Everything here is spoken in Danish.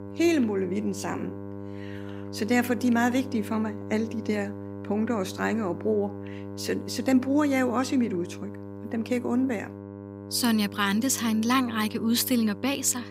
hele muligheden sammen. Så derfor de er de meget vigtige for mig, alle de der punkter og strenge og broer. Så, så dem bruger jeg jo også i mit udtryk, og dem kan jeg ikke undvære. Sonja Brandes har en lang række udstillinger bag sig